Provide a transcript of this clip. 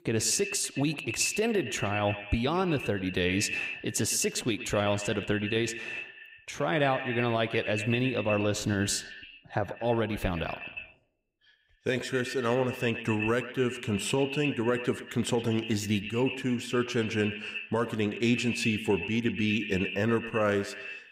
Get a six-week extended trial beyond the 30 days. It's a six-week trial instead of 30 days. Try it out. You're going to like it as many of our listeners have already found out. Thanks, Chris. And I want to thank Directive Consulting. Directive Consulting is the go to search engine marketing agency for B2B and enterprise